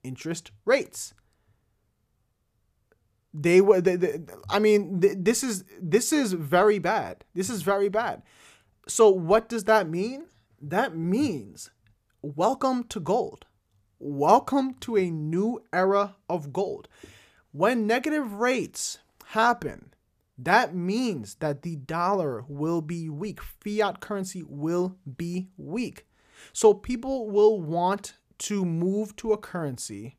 interest rates they were they, they, i mean th- this is this is very bad this is very bad so what does that mean that means welcome to gold welcome to a new era of gold when negative rates happen that means that the dollar will be weak fiat currency will be weak so people will want to move to a currency